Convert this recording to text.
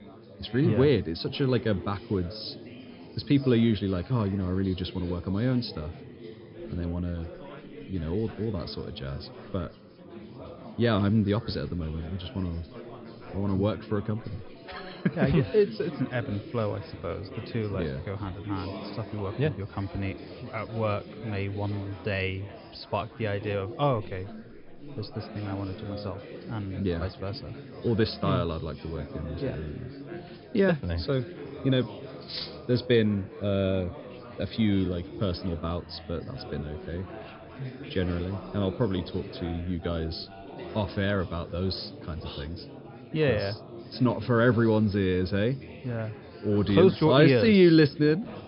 it's really yeah. weird it's such a like a backwards because people are usually like oh you know i really just want to work on my own stuff and they want to you know all, all that sort of jazz but yeah i'm the opposite at the moment i just want to i want to work for a company yeah it's it's an ebb and flow i suppose the two like yeah. go hand in hand the stuff you work yeah. with your company at work may one day spark the idea of oh okay there's this thing i want to do myself and yeah. vice versa or this style yeah. i'd like to work in or something yeah. like that yeah Definitely. so you know there's been uh a few like personal bouts but that's been okay generally and i'll probably talk to you guys off air about those kinds of things yeah, yeah. it's not for everyone's ears eh? Hey? yeah audience i see you listening